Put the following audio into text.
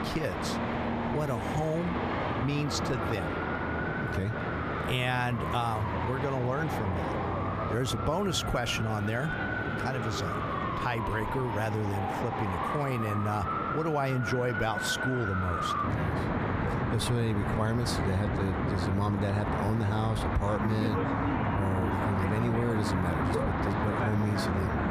kids what a home means to them. Okay. And uh, we're gonna learn from that. There is a bonus question on there, kind of as a tiebreaker rather than flipping a coin. And uh, what do I enjoy about school the most? Nice. So many requirements. Do they have to? Does the mom and dad have to own the house, apartment, or they can live anywhere? It doesn't matter. Just what the, what home means to them.